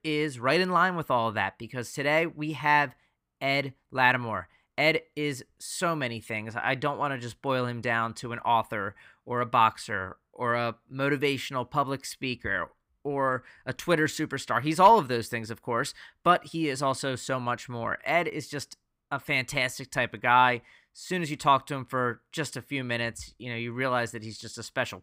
is right in line with all of that because today we have Ed Lattimore ed is so many things i don't want to just boil him down to an author or a boxer or a motivational public speaker or a twitter superstar he's all of those things of course but he is also so much more ed is just a fantastic type of guy as soon as you talk to him for just a few minutes you know you realize that he's just a special